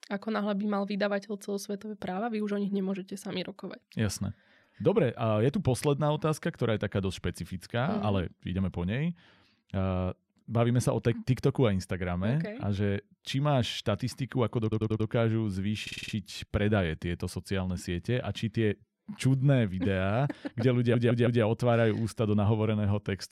ako náhle by mal vydavateľ celosvetové práva, vy už o nich nemôžete sami rokovať. Jasné. Dobre, a je tu posledná otázka, ktorá je taká dosť špecifická, mm. ale ideme po nej. Bavíme sa o te- TikToku a Instagrame okay. a že či máš štatistiku, ako dokážu zvýšiť predaje tieto sociálne siete a či tie čudné videá, kde ľudia otvárajú ústa do nahovoreného